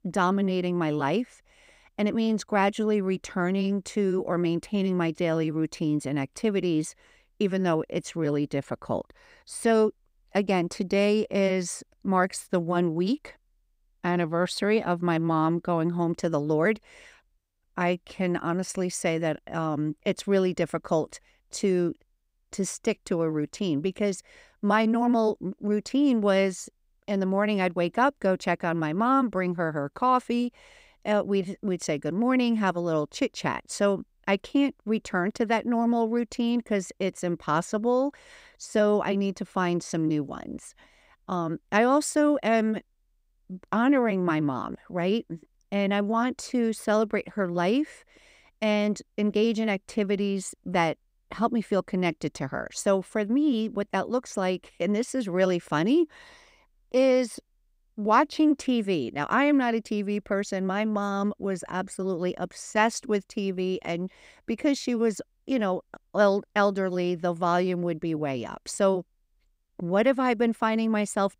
dominating my life and it means gradually returning to or maintaining my daily routines and activities, even though it's really difficult. So again, today is, Marks the one week anniversary of my mom going home to the Lord. I can honestly say that um, it's really difficult to to stick to a routine because my normal routine was in the morning I'd wake up, go check on my mom, bring her her coffee. Uh, we'd we'd say good morning, have a little chit chat. So I can't return to that normal routine because it's impossible. So I need to find some new ones. Um, I also am honoring my mom, right? And I want to celebrate her life and engage in activities that help me feel connected to her. So, for me, what that looks like, and this is really funny, is watching TV. Now, I am not a TV person. My mom was absolutely obsessed with TV. And because she was, you know, el- elderly, the volume would be way up. So, what have I been finding myself